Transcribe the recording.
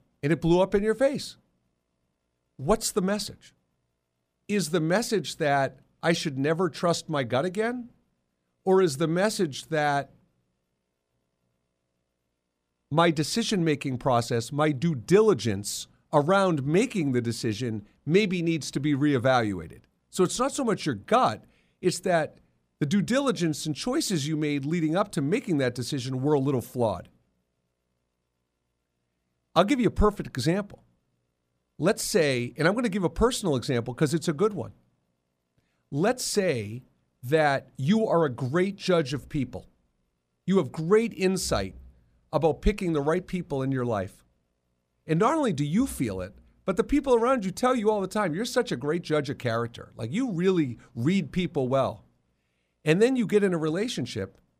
and it blew up in your face, what's the message? Is the message that I should never trust my gut again? Or is the message that my decision making process, my due diligence around making the decision maybe needs to be reevaluated. So it's not so much your gut, it's that the due diligence and choices you made leading up to making that decision were a little flawed. I'll give you a perfect example. Let's say, and I'm going to give a personal example because it's a good one. Let's say that you are a great judge of people, you have great insight. About picking the right people in your life. And not only do you feel it, but the people around you tell you all the time, you're such a great judge of character. Like you really read people well. And then you get in a relationship